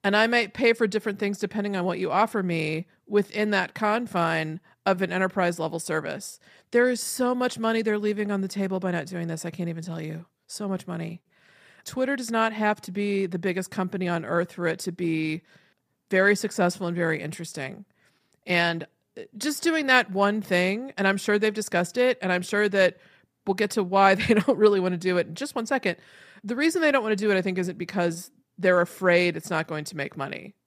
And I might pay for different things depending on what you offer me within that confine of an enterprise level service. There is so much money they're leaving on the table by not doing this. I can't even tell you. So much money. Twitter does not have to be the biggest company on earth for it to be very successful and very interesting. And just doing that one thing, and I'm sure they've discussed it, and I'm sure that we'll get to why they don't really want to do it in just one second. The reason they don't want to do it, I think, is it because they're afraid it's not going to make money.